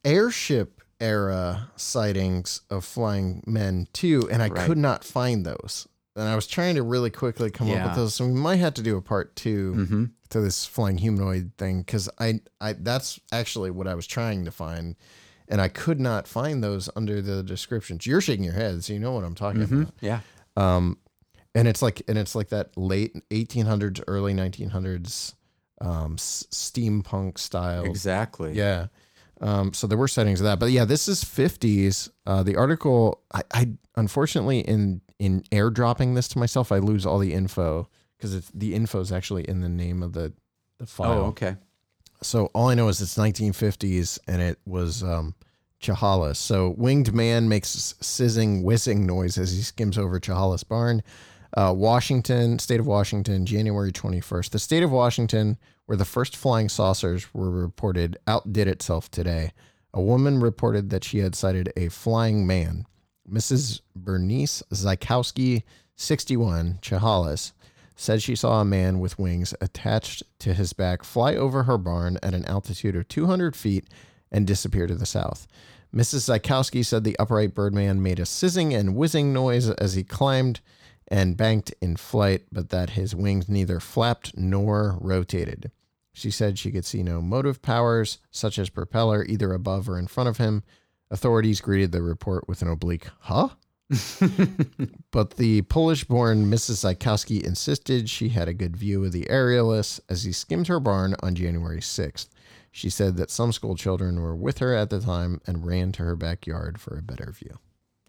airship era sightings of flying men too and i right. could not find those and i was trying to really quickly come yeah. up with those so we might have to do a part 2 mm-hmm. to this flying humanoid thing cuz i i that's actually what i was trying to find and i could not find those under the descriptions you're shaking your head so you know what i'm talking mm-hmm. about yeah um, and it's like and it's like that late 1800s early 1900s um, s- steampunk style exactly yeah um, so there were settings of that but yeah this is 50s uh, the article i, I unfortunately in, in airdropping this to myself i lose all the info because the info is actually in the name of the, the file oh okay so all I know is it's 1950s, and it was um, Chahalas. So, winged man makes sizzling, whizzing noise as he skims over Chahalis Barn, uh, Washington, State of Washington, January 21st. The State of Washington, where the first flying saucers were reported, outdid itself today. A woman reported that she had sighted a flying man, Mrs. Bernice Zykowski, 61, Chahalis. Said she saw a man with wings attached to his back fly over her barn at an altitude of 200 feet and disappear to the south. Mrs. Zakowski said the upright birdman made a sizzling and whizzing noise as he climbed and banked in flight, but that his wings neither flapped nor rotated. She said she could see no motive powers such as propeller either above or in front of him. Authorities greeted the report with an oblique "huh." but the Polish born Mrs. Zykowski insisted she had a good view of the aerialists as he skimmed her barn on January 6th. She said that some school children were with her at the time and ran to her backyard for a better view.